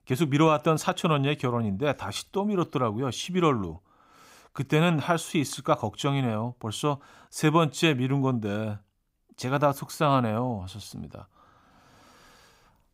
계속 미뤄왔던 사촌언니의 결혼인데 다시 또 미뤘더라고요. 11월로. 그때는 할수 있을까 걱정이네요. 벌써 세 번째 미룬 건데 제가 다 속상하네요. 하셨습니다.